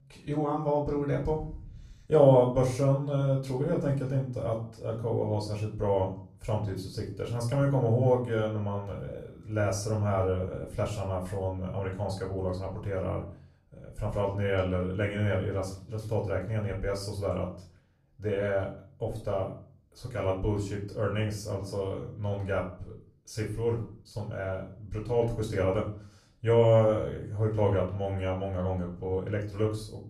Johan vad beror det på? Ja börsen tror väl helt enkelt inte att Alcoa har särskilt bra framtidsutsikter. Sen ska man ju komma ihåg när man läser de här flasharna från amerikanska bolag som rapporterar framförallt när det gäller längre ner i resultaträkningen EPS och sådär, att det är ofta så kallad bullshit earnings, alltså non-gap siffror som är brutalt justerade. Jag har ju klagat många, många gånger på Electrolux och